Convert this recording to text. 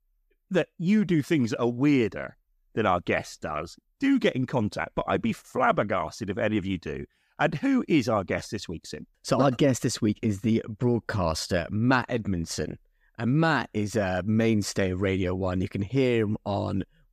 that you do things that are weirder than our guest does, do get in contact. But I'd be flabbergasted if any of you do. And who is our guest this week, Sim? So, no. our guest this week is the broadcaster, Matt Edmondson. And Matt is a mainstay of Radio One. You can hear him on